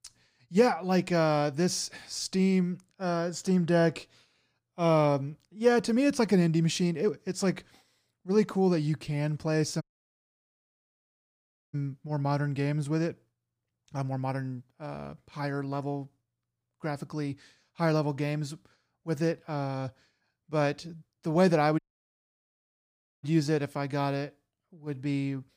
yeah, like uh, this Steam uh, Steam Deck. Um, yeah, to me, it's like an indie machine. It, it's like really cool that you can play some more modern games with it, uh, more modern, uh, higher level, graphically higher level games with it. Uh, but the way that I would use it if I got it would be